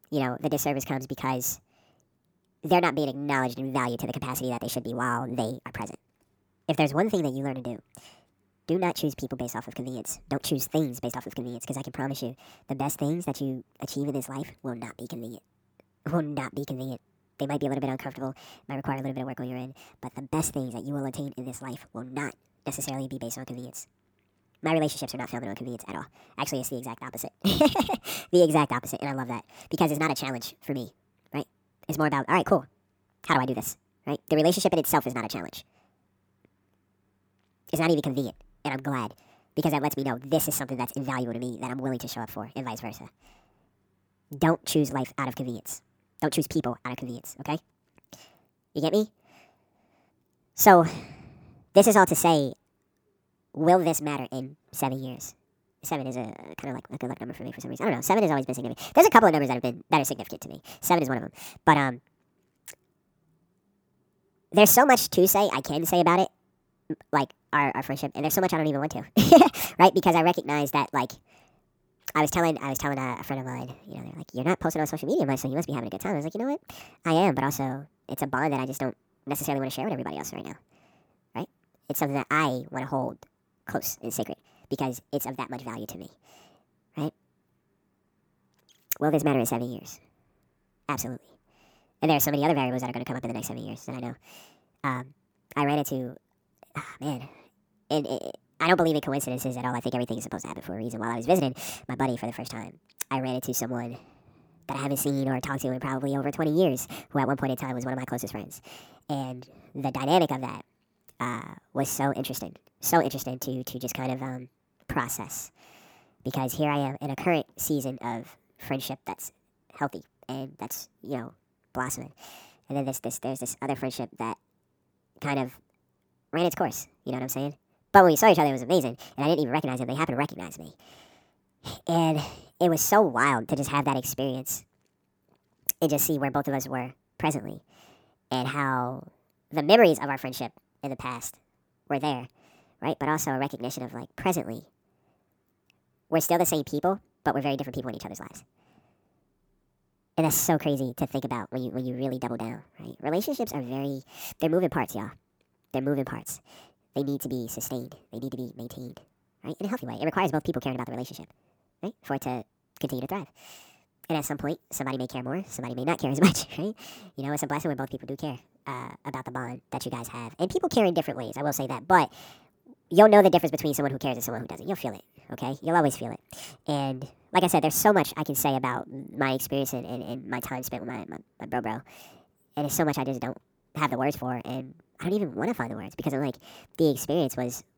you know, the disservice comes because they're not being acknowledged and valued to the capacity that they should be while they are present. If there's one thing that you learn to do, do not choose people based off of convenience. Don't choose things based off of convenience, because I can promise you, the best things that you achieve in this life will not be convenient. Will not be convenient. They might be a little bit uncomfortable, might require a little bit of work on your end, but the best things that you will attain in this life will not necessarily be based on convenience. My relationships are not founded on convenience at all. Actually, it's the exact opposite. the exact opposite. And I love that because it's not a challenge for me, right? It's more about, all right, cool. How do I do this? Right? The relationship in itself is not a challenge. It's not even convenient. And I'm glad because that lets me know this is something that's invaluable to me that I'm willing to show up for, and vice versa. Don't choose life out of convenience. Don't choose people out of convenience. Okay. You get me? So, this is all to say, will this matter in seven years? Seven is a, a kind of like a good luck number for me for some reason. I don't know. Seven has always been significant. There's a couple of numbers that have been that are significant to me. Seven is one of them. But, um, There's so much to say. I can say about it, like our our friendship, and there's so much I don't even want to, right? Because I recognize that, like, I was telling I was telling a, a friend of mine, you know, they're like, "You're not posting on social media much, so you must be having a good time." I was like, "You know what? I am, but also it's a bond that I just don't necessarily want to share with everybody else right now, right? It's something that I want to hold." Close and sacred, because it's of that much value to me, right? Will this matter in seven years? Absolutely, and there are so many other variables that are going to come up in the next seven years that I know. Um, I ran into, ah, oh man, and it. it i don't believe in coincidences at all i think everything is supposed to happen for a reason while i was visiting my buddy for the first time i ran into someone that i haven't seen or talked to in probably over 20 years who at one point in time was one of my closest friends and the dynamic of that uh, was so interesting so interesting to to just kind of um, process because here I am in a current season of friendship that's healthy and that's you know blossoming. And then this this there's this other friendship that kind of ran its course. You know what I'm saying. But when we saw each other, it was amazing and I didn't even recognize him. They happened to recognize me. And it was so wild to just have that experience. And just see where both of us were presently and how the memories of our friendship in the past were there, right? But also a recognition of like presently. We're still the same people, but we're very different people in each other's lives. And that's so crazy to think about when you when you really double down. Right? relationships are very they're moving parts y'all they're moving parts they need to be sustained they need to be maintained right in a healthy way it requires both people caring about the relationship right for it to continue to thrive and at some point somebody may care more somebody may not care as much right you know it's a blessing when both people do care uh, about the bond that you guys have. And people care in different ways, I will say that. But you'll know the difference between someone who cares and someone who doesn't. You'll feel it. Okay? You'll always feel it. And like I said, there's so much I can say about my experience and, and, and my time spent with my, my my Bro Bro. And it's so much I just don't have the words for and I don't even wanna find the words because I'm like the experience was